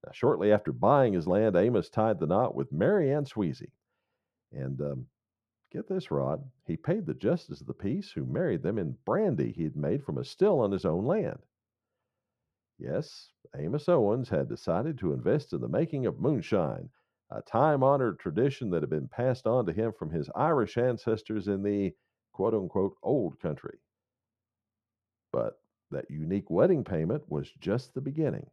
Now, shortly after buying his land, Amos tied the knot with Mary Ann Sweezy. And um, get this, Rod, he paid the justice of the peace, who married them in brandy he'd made from a still on his own land. Yes, Amos Owens had decided to invest in the making of moonshine, a time honored tradition that had been passed on to him from his Irish ancestors in the quote unquote old country. But that unique wedding payment was just the beginning.